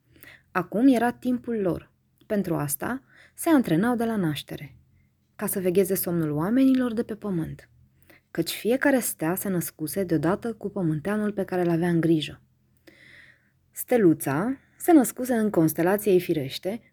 Acum era timpul lor. Pentru asta se antrenau de la naștere, ca să vegheze somnul oamenilor de pe pământ, căci fiecare stea se născuse deodată cu pământeanul pe care îl avea în grijă. Steluța se născuse în constelației firește,